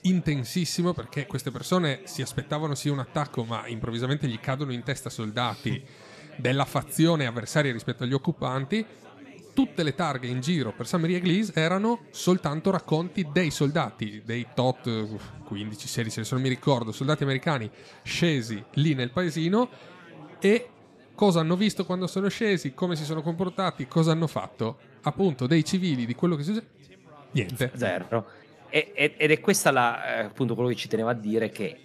intensissimo perché queste persone si aspettavano sia un attacco ma improvvisamente gli cadono in testa soldati della fazione avversaria rispetto agli occupanti Tutte le targhe in giro per Samaria Eglise erano soltanto racconti dei soldati, dei TOT, uff, 15, 16 se ne mi ricordo, soldati americani scesi lì nel paesino e cosa hanno visto quando sono scesi, come si sono comportati, cosa hanno fatto appunto dei civili, di quello che succede. Si... Niente. Zero. E, ed è questo appunto quello che ci teneva a dire, che